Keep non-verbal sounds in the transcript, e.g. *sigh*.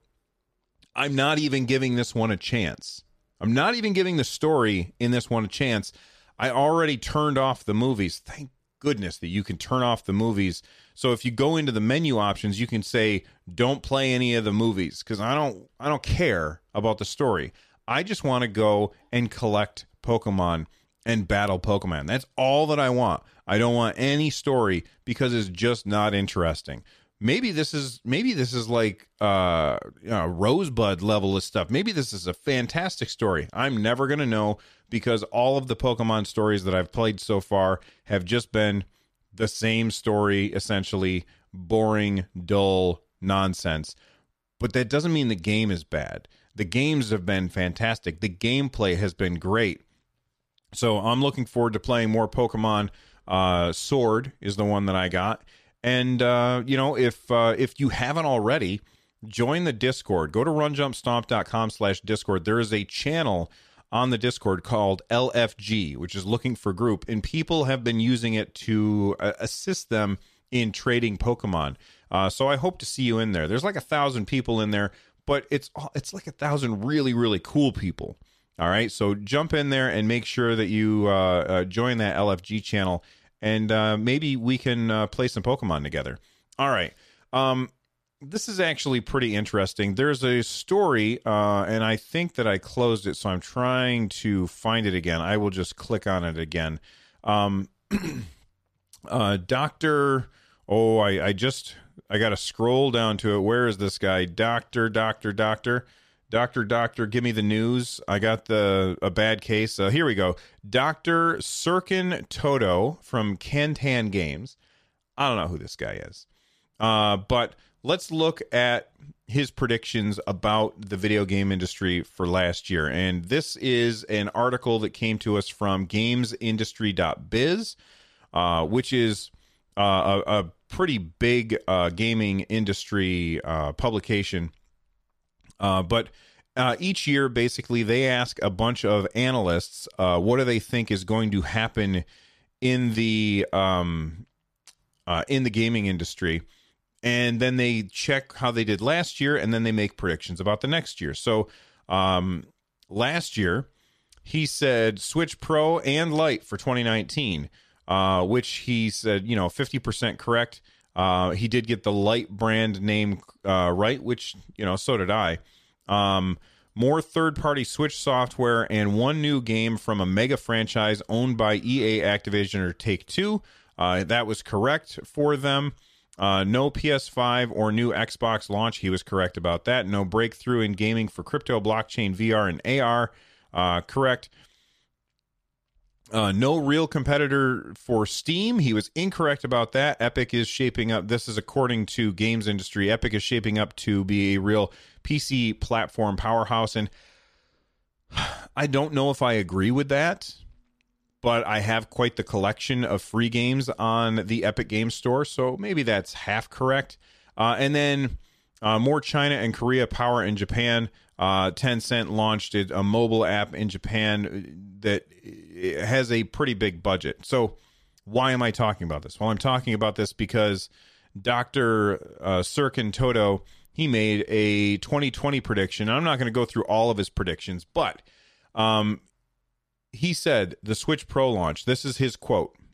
i'm not even giving this one a chance i'm not even giving the story in this one a chance i already turned off the movies thank goodness that you can turn off the movies so if you go into the menu options you can say don't play any of the movies because i don't i don't care about the story i just want to go and collect pokemon and battle pokemon that's all that i want i don't want any story because it's just not interesting maybe this is maybe this is like uh, you know, rosebud level of stuff maybe this is a fantastic story i'm never going to know because all of the pokemon stories that i've played so far have just been the same story essentially boring dull nonsense but that doesn't mean the game is bad the games have been fantastic the gameplay has been great so i'm looking forward to playing more pokemon uh, sword is the one that i got and uh, you know if uh, if you haven't already join the discord go to runjumpstomp.com slash discord there's a channel on the discord called lfg which is looking for group and people have been using it to uh, assist them in trading pokemon uh, so i hope to see you in there there's like a thousand people in there but it's, it's like a thousand really, really cool people. All right. So jump in there and make sure that you uh, uh, join that LFG channel. And uh, maybe we can uh, play some Pokemon together. All right. Um, this is actually pretty interesting. There's a story, uh, and I think that I closed it. So I'm trying to find it again. I will just click on it again. Um, *clears throat* uh, Dr. Oh, I, I just. I got to scroll down to it. Where is this guy, Doctor Doctor Doctor Doctor Doctor? Give me the news. I got the a bad case. Uh, here we go, Doctor Sirkin Toto from Kentan Games. I don't know who this guy is, uh, but let's look at his predictions about the video game industry for last year. And this is an article that came to us from GamesIndustry.biz, uh, which is uh, a, a pretty big uh, gaming industry uh, publication uh, but uh, each year basically they ask a bunch of analysts uh, what do they think is going to happen in the um, uh, in the gaming industry and then they check how they did last year and then they make predictions about the next year so um, last year he said switch pro and light for 2019 uh, which he said, you know, 50% correct. Uh, he did get the light brand name uh, right, which, you know, so did I. Um, more third party Switch software and one new game from a mega franchise owned by EA Activision or Take Two. Uh, that was correct for them. Uh, no PS5 or new Xbox launch. He was correct about that. No breakthrough in gaming for crypto, blockchain, VR, and AR. Uh, correct. Uh, no real competitor for Steam. He was incorrect about that. Epic is shaping up. This is according to Games Industry. Epic is shaping up to be a real PC platform powerhouse, and I don't know if I agree with that. But I have quite the collection of free games on the Epic Game Store, so maybe that's half correct. Uh, and then uh, more China and Korea power in Japan. Uh, 10 cent launched a mobile app in japan that has a pretty big budget so why am i talking about this well i'm talking about this because dr uh, serkan toto he made a 2020 prediction i'm not going to go through all of his predictions but um, he said the switch pro launch this is his quote